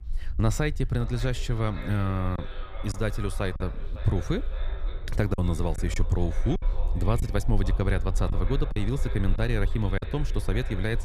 на сайте принадлежащего э, издателю сайта Пруфы тогда он назывался еще ПРОУФУ, 28 декабря 2020 года появился комментарий Рахимовой о том, что Совет